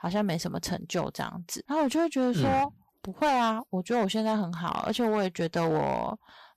像没什么成就这样子，然后我就会觉得说、嗯、不会啊，我觉得我现在很好，而且我也觉得我